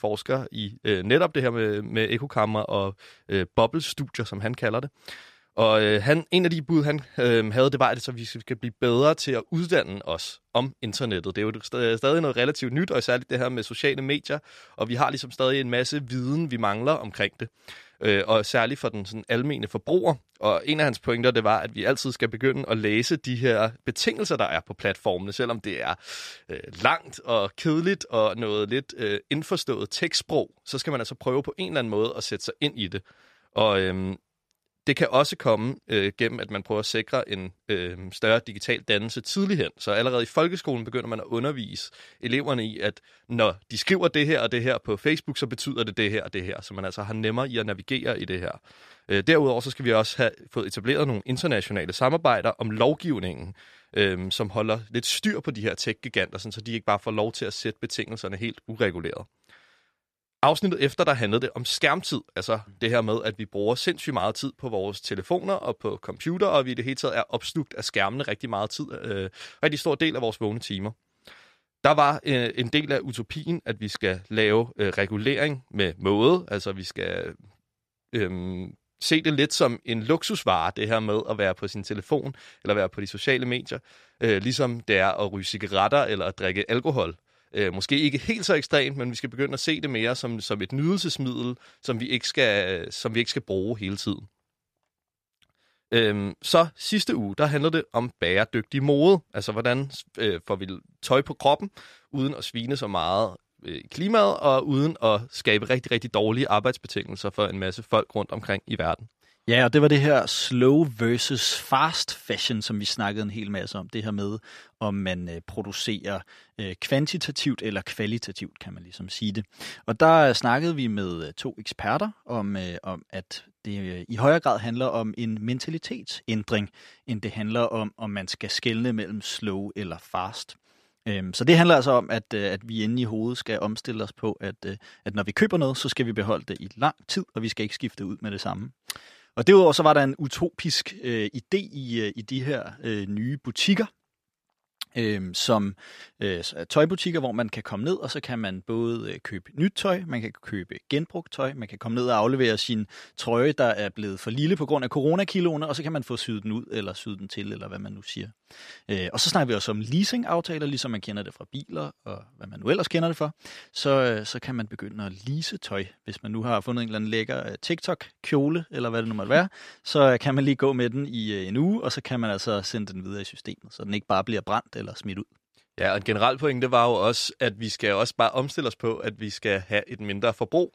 i øh, netop det her med, med ekokammer og øh, bobles som han kalder det. Og øh, han, en af de bud, han øh, havde, det var, at vi skal, skal blive bedre til at uddanne os om internettet. Det er jo stadig noget relativt nyt, og især det her med sociale medier, og vi har ligesom stadig en masse viden, vi mangler omkring det og særligt for den sådan almindelige forbruger og en af hans pointer det var at vi altid skal begynde at læse de her betingelser der er på platformene selvom det er øh, langt og kedeligt og noget lidt øh, indforstået tekstsprog så skal man altså prøve på en eller anden måde at sætte sig ind i det og øh, det kan også komme øh, gennem, at man prøver at sikre en øh, større digital dannelse tidligere. Så allerede i folkeskolen begynder man at undervise eleverne i, at når de skriver det her og det her på Facebook, så betyder det det her og det her. Så man altså har nemmere i at navigere i det her. Øh, derudover så skal vi også have fået etableret nogle internationale samarbejder om lovgivningen, øh, som holder lidt styr på de her tech-giganter, sådan så de ikke bare får lov til at sætte betingelserne helt ureguleret. Afsnittet efter der handlede det om skærmtid, altså det her med at vi bruger sindssygt meget tid på vores telefoner og på computer, og vi i det hele taget er opslugt af skærmene rigtig meget tid, øh, rigtig stor del af vores vågne timer. Der var øh, en del af utopien at vi skal lave øh, regulering med måde, altså vi skal øh, se det lidt som en luksusvare det her med at være på sin telefon eller være på de sociale medier, øh, ligesom det er at ryge cigaretter eller at drikke alkohol. Måske ikke helt så ekstremt, men vi skal begynde at se det mere som, som et nydelsesmiddel, som vi, ikke skal, som vi ikke skal bruge hele tiden. Så sidste uge, der handlede det om bæredygtig mode. Altså hvordan får vi tøj på kroppen uden at svine så meget klimaet, og uden at skabe rigtig, rigtig dårlige arbejdsbetingelser for en masse folk rundt omkring i verden. Ja, og det var det her slow versus fast fashion, som vi snakkede en hel masse om. Det her med, om man producerer kvantitativt eller kvalitativt, kan man ligesom sige det. Og der snakkede vi med to eksperter om, at det i højere grad handler om en mentalitetsændring, end det handler om, om man skal skelne mellem slow eller fast. Så det handler altså om, at vi inde i hovedet skal omstille os på, at når vi køber noget, så skal vi beholde det i lang tid, og vi skal ikke skifte ud med det samme. Og derudover så var der en utopisk idé i de her nye butikker som tøjbutikker, hvor man kan komme ned, og så kan man både købe nyt tøj, man kan købe genbrugt tøj, man kan komme ned og aflevere sin trøje, der er blevet for lille på grund af coronakiloene, og så kan man få syet den ud, eller syet den til, eller hvad man nu siger. Og så snakker vi også om leasingaftaler, ligesom man kender det fra biler og hvad man nu ellers kender det for. Så, så kan man begynde at lease tøj. Hvis man nu har fundet en eller anden lækker TikTok-kjole, eller hvad det nu måtte være, så kan man lige gå med den i en uge, og så kan man altså sende den videre i systemet, så den ikke bare bliver brændt eller smidt ud. Ja, og en generelt point, det var jo også, at vi skal også bare omstille os på, at vi skal have et mindre forbrug